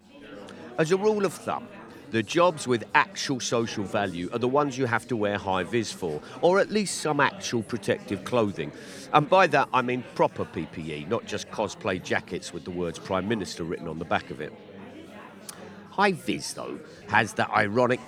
As a rule of thumb, the jobs with actual social value are the ones you have to wear high vis for, or at least some actual protective clothing. And by that, I mean proper PPE, not just cosplay jackets with the words Prime Minister written on the back of it. High vis, though, has the ironic